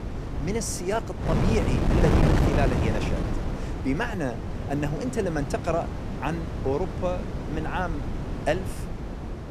من السياق الطبيعي الذي من خلاله هي نشأت بمعنى أنه أنت لما تقرأ عن أوروبا من عام ألف